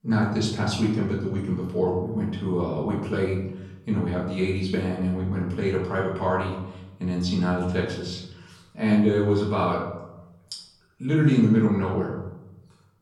not this past weekend, but the weekend before, we went to uh, we played. You know, we have the '80s band, and we went and played a private party in Encinal, Texas, and uh, it was about literally in the middle of nowhere,